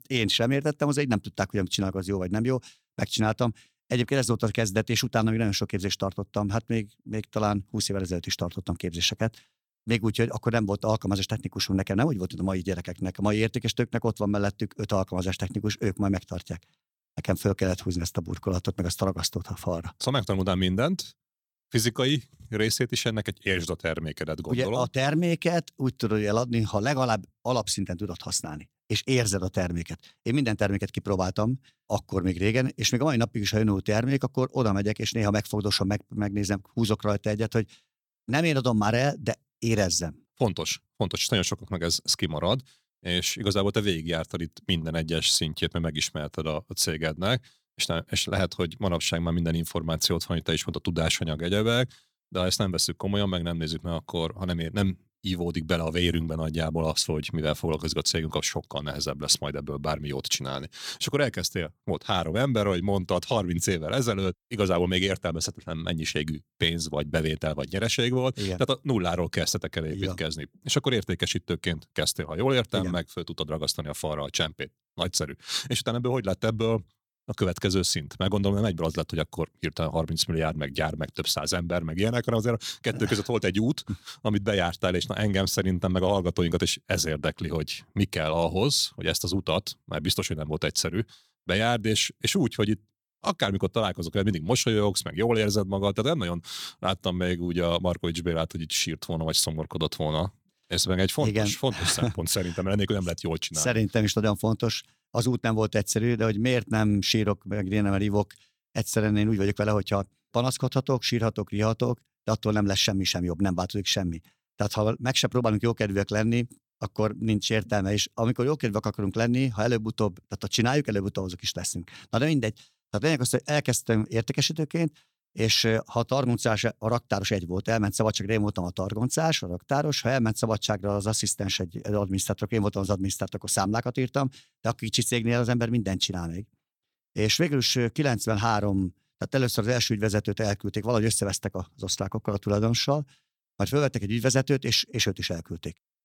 Én sem értettem hozzá, nem tudták, hogy amit csinálok, az jó vagy nem jó. Megcsináltam. Egyébként ez volt a kezdet, és utána még nagyon sok képzést tartottam. Hát még, még talán 20 évvel ezelőtt is tartottam képzéseket. Még úgy, hogy akkor nem volt alkalmazás nekem, nem úgy volt, hogy a mai gyerekeknek, a mai értékesítőknek ott van mellettük öt alkalmazás technikus, ők majd megtartják. Nekem föl kellett húzni ezt a burkolatot, meg azt a ragasztót a falra. Szóval mindent, Fizikai részét is ennek egy értsd a termékedet, gondolom. Ugye a terméket úgy tudod eladni, ha legalább alapszinten tudod használni, és érzed a terméket. Én minden terméket kipróbáltam akkor még régen, és még a mai napig is, ha jön új termék, akkor oda megyek, és néha megfogdosan megnézem, húzok rajta egyet, hogy nem én adom már el, de érezzem. Fontos, fontos. nagyon sokaknak meg ez, ez kimarad, és igazából te végigjártad itt minden egyes szintjét, mert megismerted a cégednek és, lehet, hogy manapság már minden információt van, hogy te is mondta, tudásanyag egyebek, de ha ezt nem veszük komolyan, meg nem nézzük meg, akkor ha nem, ér, ívódik bele a vérünkben nagyjából az, hogy mivel foglalkozik a cégünk, akkor sokkal nehezebb lesz majd ebből bármi jót csinálni. És akkor elkezdtél, volt három ember, ahogy mondtad, 30 évvel ezelőtt, igazából még értelmezhetetlen mennyiségű pénz, vagy bevétel, vagy nyereség volt. Igen. Tehát a nulláról kezdtetek el építkezni. Igen. És akkor értékesítőként kezdtél, ha jól értem, Igen. meg föl tudtad ragasztani a falra a csempét. Nagyszerű. És utána ebből hogy lett ebből? a következő szint. Meg gondolom, hogy egyből az lett, hogy akkor hirtelen 30 milliárd, meg gyár, meg több száz ember, meg ilyenek, hanem azért a kettő között volt egy út, amit bejártál, és na engem szerintem meg a hallgatóinkat és ez érdekli, hogy mi kell ahhoz, hogy ezt az utat, mert biztos, hogy nem volt egyszerű, bejárd, és, és úgy, hogy itt Akármikor találkozok, mert mindig mosolyogsz, meg jól érzed magad, tehát nem nagyon láttam még úgy a Markovics Bélát, hogy itt sírt volna, vagy szomorkodott volna. Ez meg egy fontos, igen. fontos szempont szerintem, mert nem lett jól csinálni. Szerintem is nagyon fontos az út nem volt egyszerű, de hogy miért nem sírok, meg én nem elívok. egyszerűen én úgy vagyok vele, hogyha panaszkodhatok, sírhatok, rihatok, de attól nem lesz semmi sem jobb, nem változik semmi. Tehát ha meg sem próbálunk jókedvűek lenni, akkor nincs értelme. És amikor jókedvűek akarunk lenni, ha előbb-utóbb, tehát a csináljuk, előbb-utóbb azok is leszünk. Na de mindegy. Tehát lényeg az, hogy elkezdtem értékesítőként, és ha a a raktáros egy volt, elment szabadság én voltam a targoncás, a raktáros, ha elment szabadságra az asszisztens, egy adminisztrátor, én voltam az adminisztrátor, a számlákat írtam, de a kicsi cégnél az ember mindent csinál még. És végül is 93, tehát először az első ügyvezetőt elküldték, valahogy összevesztek az osztrákokkal a tulajdonsal, majd felvettek egy ügyvezetőt, és, és őt is elküldték.